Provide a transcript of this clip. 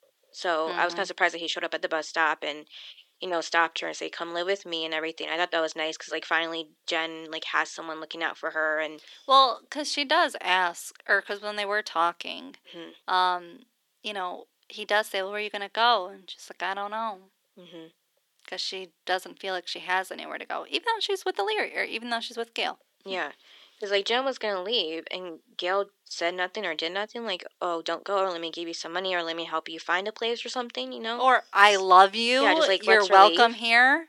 so mm-hmm. I was kind of surprised that he showed up at the bus stop and you know stopped her and say come live with me and everything i thought that was nice because like finally jen like has someone looking out for her and well because she does ask or because when they were talking mm-hmm. um you know he does say well, where are you gonna go and she's like i don't know because mm-hmm. she doesn't feel like she has anywhere to go even though she's with the lyric or even though she's with gail yeah because like jen was gonna leave and gail said nothing or did nothing like oh don't go or let me give you some money or let me help you find a place or something you know or i love you Yeah, just, like you're let's welcome her here